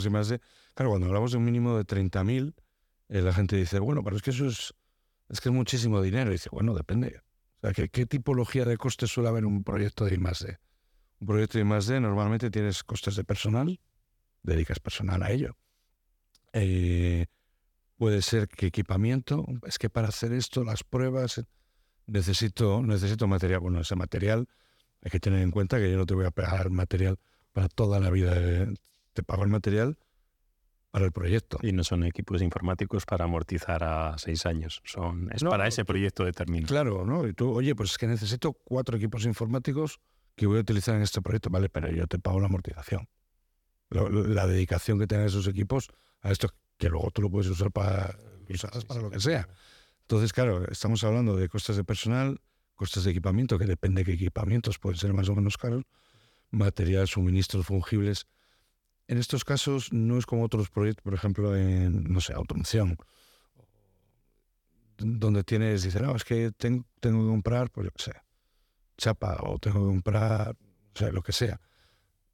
de I más Claro, cuando hablamos de un mínimo de 30.000, eh, la gente dice, bueno, pero es que eso es, es que es muchísimo dinero. Y dice, bueno, depende. O sea, ¿qué, qué tipología de costes suele haber un proyecto de I más Un proyecto de I más normalmente tienes costes de personal, dedicas personal a ello. Eh, puede ser que equipamiento. Es que para hacer esto, las pruebas eh, necesito, necesito material. Bueno, ese material hay que tener en cuenta que yo no te voy a pagar material para toda la vida te pago el material para el proyecto y no son equipos informáticos para amortizar a seis años son es no, para no, ese proyecto no, determinado claro no y tú oye pues es que necesito cuatro equipos informáticos que voy a utilizar en este proyecto vale pero sí. yo te pago la amortización la, la dedicación que tengan esos equipos a esto que luego tú lo puedes usar para sí, sí, para sí, lo que sea sí, sí. entonces claro estamos hablando de costes de personal costes de equipamiento que depende de qué equipamientos pueden ser más o menos caros Material, suministros fungibles. En estos casos no es como otros proyectos, por ejemplo, en, no sé, automoción, donde tienes, dicen, oh, es que tengo, tengo que comprar, pues yo que sé, chapa o tengo que comprar, o sea, lo que sea.